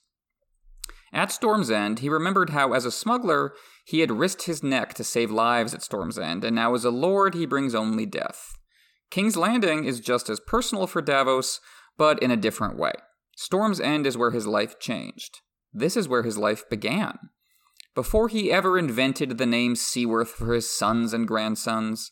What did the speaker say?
At Storm's End, he remembered how, as a smuggler, he had risked his neck to save lives at Storm's End, and now, as a lord, he brings only death. King's Landing is just as personal for Davos, but in a different way. Storm's End is where his life changed. This is where his life began. Before he ever invented the name Seaworth for his sons and grandsons,